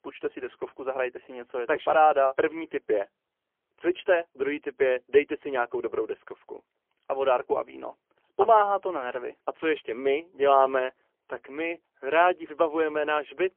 pučte si deskovku, zahrajte si něco. Je Takže, to paráda. První typ je: cvičte, druhý typ je: dejte si nějakou dobrou deskovku. A vodárku a víno. Pomáhá a co, to na nervy. A co ještě my děláme? Tak my rádi vybavujeme náš byt.